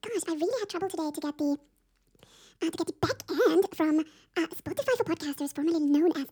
gosh I really had trouble today to get the uh, to get the back end from uh, Spotify for podcasters formerly known as